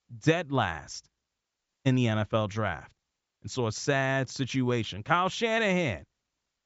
dead last in the NFL draft. And so a sad situation. Kyle Shanahan.